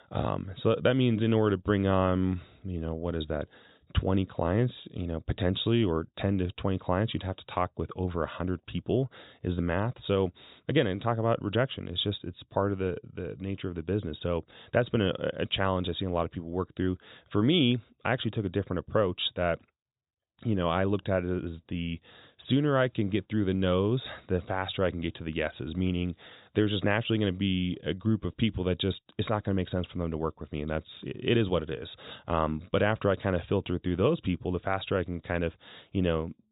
so that means in order to bring on, you know, what is that 20 clients, you know, potentially, or 10 to 20 clients, you'd have to talk with over a hundred people is the math. So again, and talk about rejection. It's just, it's part of the the nature of the business. So that's been a, a challenge. I've seen a lot of people work through for me, I actually took a different approach that you know i looked at it as the sooner i can get through the nose the faster i can get to the yeses meaning there's just naturally going to be a group of people that just it's not going to make sense for them to work with me and that's it is what it is um, but after i kind of filter through those people the faster i can kind of you know